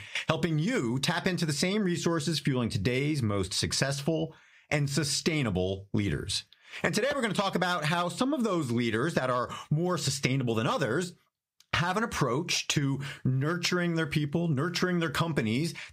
helping you tap into the same resources fueling today's most successful and sustainable leaders. And today we're going to talk about how some of those leaders that are more sustainable than others. Have an approach to nurturing their people, nurturing their companies